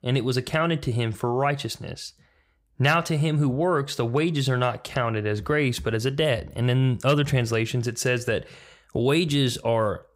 and it was accounted to him for righteousness. Now, to him who works, the wages are not counted as grace, but as a debt. And in other translations, it says that wages are